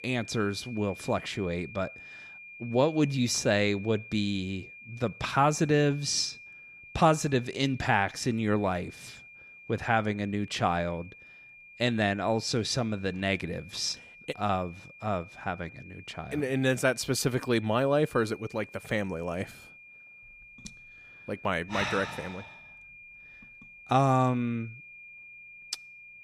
answers will fluctuate but what would you say would be the positives positive impacts in your life with having a new child and then also some of the negatives of of having a new child and, and is that specifically my life or is it with like the family life like my my direct family um